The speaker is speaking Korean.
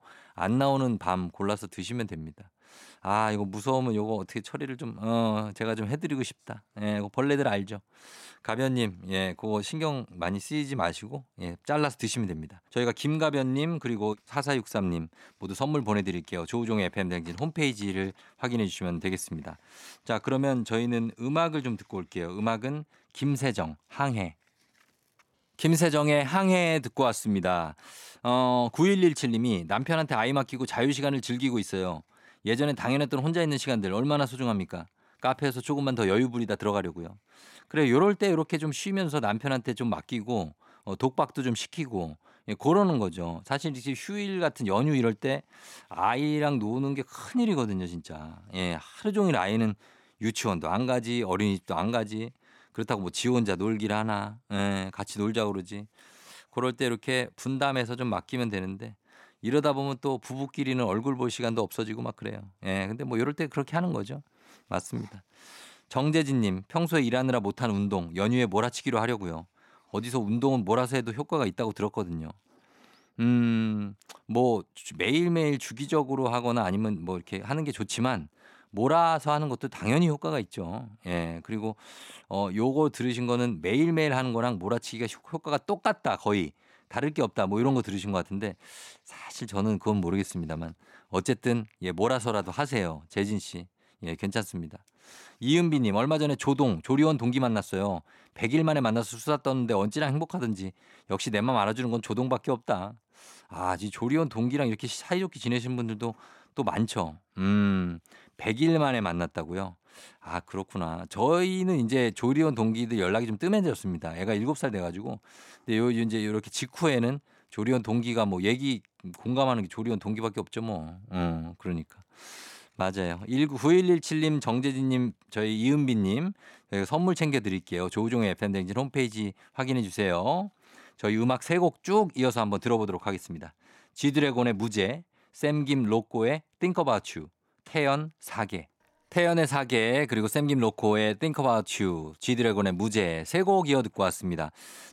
안 나오는 밤 골라서 드시면 됩니다. 아 이거 무서우면 이거 어떻게 처리를 좀 어, 제가 좀 해드리고 싶다 예, 벌레들 알죠 가변님 예, 그거 신경 많이 쓰이지 마시고 예, 잘라서 드시면 됩니다 저희가 김가변님 그리고 4463님 모두 선물 보내드릴게요 조우종의 FM댕진 홈페이지를 확인해 주시면 되겠습니다 자 그러면 저희는 음악을 좀 듣고 올게요 음악은 김세정 항해 김세정의 항해 듣고 왔습니다 어 9117님이 남편한테 아이 맡기고 자유시간을 즐기고 있어요 예전에 당연했던 혼자 있는 시간들 얼마나 소중합니까? 카페에서 조금만 더 여유부리다 들어가려고요. 그래, 요럴 때이렇게좀 쉬면서 남편한테 좀 맡기고, 어, 독박도 좀 시키고, 예, 고르는 거죠. 사실 이제 휴일 같은 연휴 이럴 때 아이랑 노는 게 큰일이거든요, 진짜. 예, 하루 종일 아이는 유치원도 안 가지, 어린이집도 안 가지. 그렇다고 뭐지 혼자 놀기를 하나, 예, 같이 놀자고 그러지. 그럴 때이렇게 분담해서 좀 맡기면 되는데, 이러다 보면 또 부부끼리는 얼굴 볼 시간도 없어지고 막 그래요. 예, 근데 뭐 이럴 때 그렇게 하는 거죠. 맞습니다. 정재진님, 평소에 일하느라 못한 운동, 연휴에 몰아치기로 하려고요. 어디서 운동은 몰아서 해도 효과가 있다고 들었거든요. 음, 뭐 매일매일 주기적으로 하거나 아니면 뭐 이렇게 하는 게 좋지만, 몰아서 하는 것도 당연히 효과가 있죠. 예. 그리고, 어, 요거 들으신 거는 매일매일 하는 거랑 몰아치기가 효과가 똑같다. 거의. 다를 게 없다. 뭐 이런 거 들으신 것 같은데 사실 저는 그건 모르겠습니다만. 어쨌든, 예, 몰아서라도 하세요. 재진 씨. 예, 괜찮습니다. 이은비님, 얼마 전에 조동, 조리원 동기 만났어요. 100일 만에 만나서 수다 떴는데 언제랑 행복하든지. 역시 내맘 알아주는 건 조동밖에 없다. 아, 지금 조리원 동기랑 이렇게 사이좋게 지내신 분들도 또 많죠. 음, 100일 만에 만났다고요. 아, 그렇구나. 저희는 이제 조리원 동기들 연락이 좀 뜸해졌습니다. 애가 7살 돼가지고. 근데 요, 이제 요렇게 직후에는 조리원 동기가 뭐 얘기 공감하는 게 조리원 동기밖에 없죠. 뭐. 응, 음, 그러니까. 맞아요. 1 9117님, 정재진님 저희 이은비님, 선물 챙겨 드릴게요. 조우종의 팬데믹 홈페이지 확인해 주세요. 저희 음악 세곡쭉 이어서 한번 들어보도록 하겠습니다. G.Dragon의 무제, 샘김 로코의 띵커바추 태연 사계, 태연의 사계, 그리고 샘김 로코의 띵커바추 G.Dragon의 무제 세곡 이어 듣고 왔습니다.